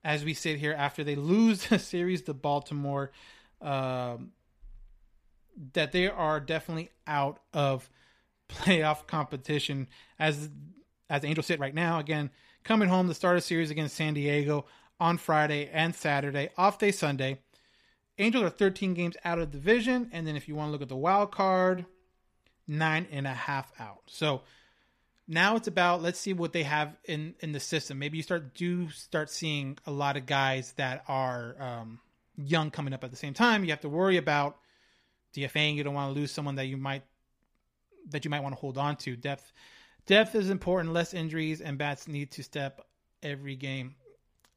as we sit here after they lose the series, the Baltimore, uh, that they are definitely out of playoff competition. As as the Angels sit right now, again coming home to start a series against San Diego on Friday and Saturday, off day Sunday. Angels are thirteen games out of division, and then if you want to look at the wild card, nine and a half out. So. Now it's about let's see what they have in, in the system. Maybe you start do start seeing a lot of guys that are um, young coming up at the same time. You have to worry about DFAing. You don't want to lose someone that you might that you might want to hold on to. Depth depth is important, less injuries, and bats need to step every game.